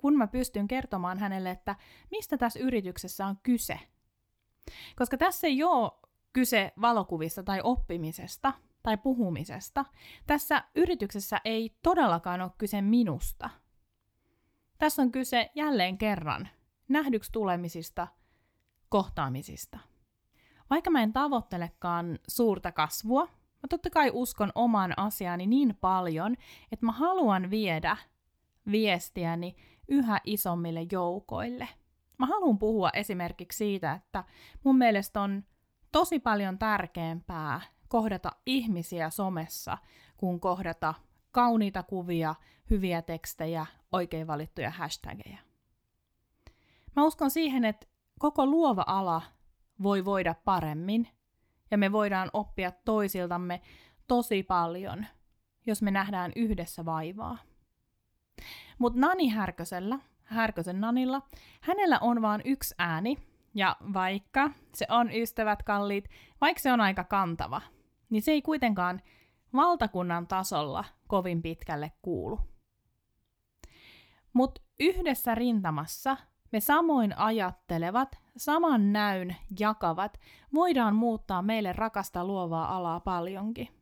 mä pystyn kertomaan hänelle, että mistä tässä yrityksessä on kyse. Koska tässä ei ole kyse valokuvista tai oppimisesta tai puhumisesta. Tässä yrityksessä ei todellakaan ole kyse minusta. Tässä on kyse jälleen kerran nähdyksi tulemisista, kohtaamisista. Vaikka mä en tavoittelekaan suurta kasvua, mä tottakai uskon omaan asiaani niin paljon, että mä haluan viedä viestiäni yhä isommille joukoille. Mä haluan puhua esimerkiksi siitä, että mun mielestä on tosi paljon tärkeämpää Kohdata ihmisiä somessa, kuin kohdata kauniita kuvia, hyviä tekstejä, oikein valittuja hashtageja. Mä uskon siihen, että koko luova ala voi voida paremmin ja me voidaan oppia toisiltamme tosi paljon, jos me nähdään yhdessä vaivaa. Mutta Nani Härkösellä, Härkösen Nanilla, hänellä on vain yksi ääni ja vaikka se on ystävät kalliit, vaikka se on aika kantava niin se ei kuitenkaan valtakunnan tasolla kovin pitkälle kuulu. Mutta yhdessä rintamassa me samoin ajattelevat, saman näyn jakavat, voidaan muuttaa meille rakasta luovaa alaa paljonkin.